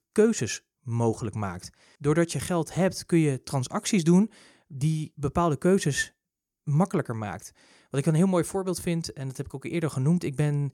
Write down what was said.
keuzes mogelijk maakt. Doordat je geld hebt, kun je transacties doen die bepaalde keuzes. Makkelijker maakt. Wat ik een heel mooi voorbeeld vind, en dat heb ik ook eerder genoemd. Ik ben